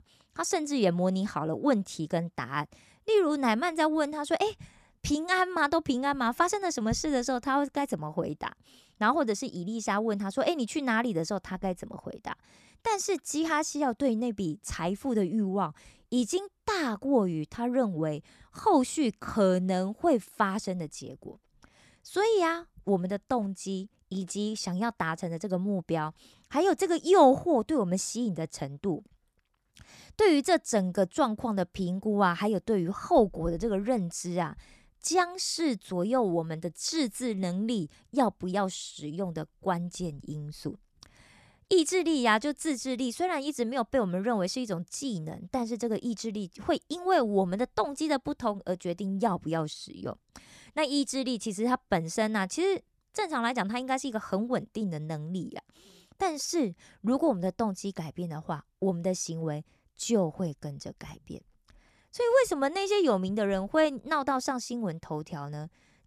？他甚至也模拟好了问题跟答案。例如，奶曼在问他说：“诶……平安吗？都平安吗？发生了什么事的时候，他会该怎么回答？然后，或者是伊丽莎问他说：“诶，你去哪里的时候？”他该怎么回答？但是基哈西奥对那笔财富的欲望已经大过于他认为后续可能会发生的结果。所以啊，我们的动机以及想要达成的这个目标，还有这个诱惑对我们吸引的程度，对于这整个状况的评估啊，还有对于后果的这个认知啊。将是左右我们的自制,制能力要不要使用的关键因素。意志力呀、啊，就自制力，虽然一直没有被我们认为是一种技能，但是这个意志力会因为我们的动机的不同而决定要不要使用。那意志力其实它本身呢、啊，其实正常来讲它应该是一个很稳定的能力呀、啊。但是如果我们的动机改变的话，我们的行为就会跟着改变。所以，为什么那些有名的人会闹到上新闻头条呢